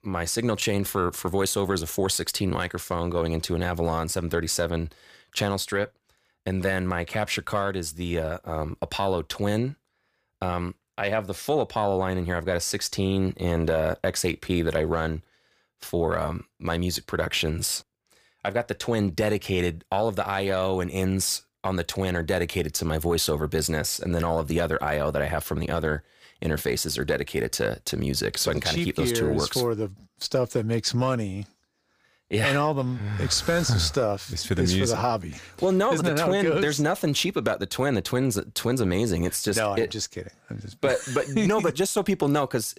my signal chain for, for voiceover is a 416 microphone going into an Avalon 737 channel strip and then my capture card is the uh, um, apollo twin um, i have the full apollo line in here i've got a 16 and uh, x8p that i run for um, my music productions i've got the twin dedicated all of the io and ins on the twin are dedicated to my voiceover business and then all of the other io that i have from the other interfaces are dedicated to, to music so i can kind Cheap of keep gears those two works for the stuff that makes money yeah, and all the expensive stuff. for the is music. for the hobby. Well, no, Isn't the twin. There's nothing cheap about the twin. The twins, twins, amazing. It's just no. I'm it, just kidding. I'm just but but no. But just so people know, because